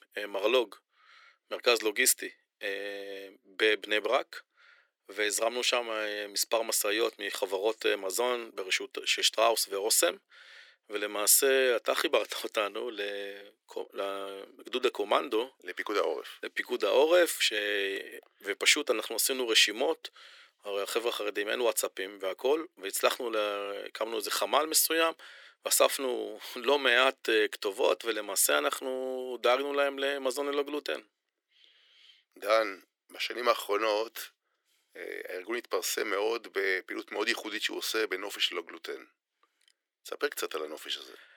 מרלוג, מרכז לוגיסטי בבני ברק. והזרמנו שם מספר משאיות מחברות מזון בראשות שטראוס ואוסם, ולמעשה אתה חיברת אותנו לקו... לגדוד הקומנדו. לפיקוד העורף. לפיקוד העורף, ש... ופשוט אנחנו עשינו רשימות, הרי החבר'ה החרדים, אין וואטסאפים והכול, והצלחנו, הקמנו לה... איזה חמ"ל מסוים, אספנו לא מעט כתובות, ולמעשה אנחנו דאגנו להם למזון ללא גלוטן. דן, בשנים האחרונות, הארגון התפרסם מאוד, בפעילות מאוד ייחודית שהוא עושה, בנופש ללא גלוטן. ספר קצת על הנופש הזה,